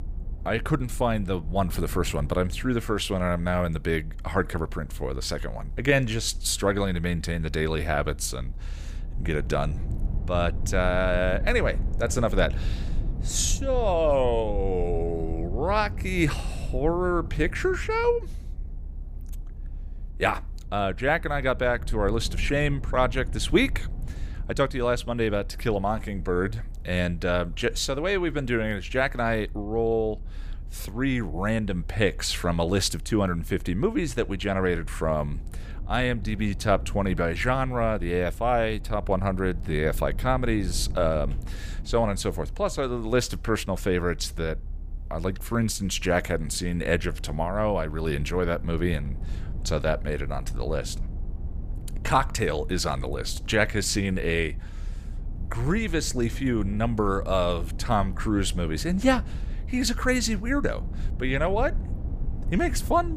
I couldn't find the one for the first one, but I'm through the first one and I'm now in the big hardcover print for the second one. Again, just struggling to maintain the daily habits and get it done. But uh, anyway, that's enough of that. So, Rocky Horror Picture Show? Yeah, uh, Jack and I got back to our List of Shame project this week. I talked to you last Monday about *To Kill a Mockingbird*, and uh, so the way we've been doing it is Jack and I roll three random picks from a list of 250 movies that we generated from IMDb Top 20 by genre, the AFI Top 100, the AFI Comedies, um, so on and so forth. Plus, a list of personal favorites that I like. For instance, Jack hadn't seen *Edge of Tomorrow*. I really enjoy that movie, and so that made it onto the list. Cocktail is on the list. Jack has seen a grievously few number of Tom Cruise movies, and yeah, he's a crazy weirdo. But you know what? He makes fun